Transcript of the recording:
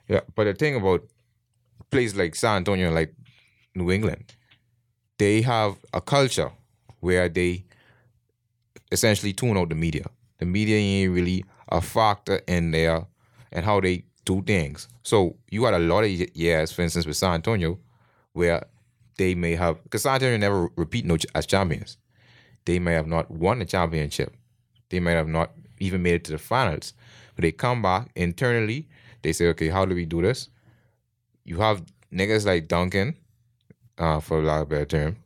Yeah, but the thing about places like San Antonio, like New England, they have a culture where they essentially tune out the media. The media ain't really a factor in there and how they do things. So you had a lot of years, for instance, with San Antonio, where they may have because San Antonio never repeat no ch- as champions. They might have not won a championship. They might have not even made it to the finals. But they come back internally. They say, "Okay, how do we do this?" You have niggas like Duncan, uh, for lack of a lot better term,